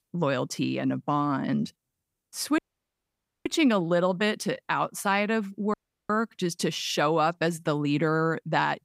loyalty and a bond switching a little bit to outside of work just to show up as the leader that